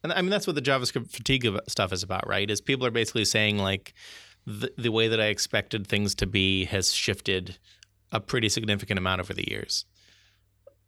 and i mean that's what the javascript fatigue stuff is about right is people are basically saying like the, the way that i expected things to be has shifted a pretty significant amount over the years